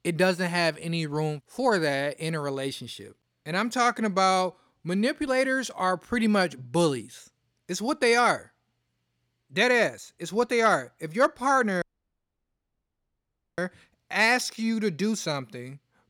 it doesn't have any room for that in a relationship. And I'm talking about manipulators are pretty much bullies. It's what they are. Deadass. It's what they are. If your partner asks you to do something,